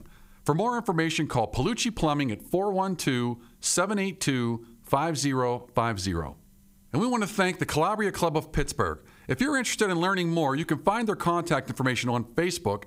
For more information, call Pellucci Plumbing at 412 782 5050. And we want to thank the Calabria Club of Pittsburgh. If you're interested in learning more, you can find their contact information on Facebook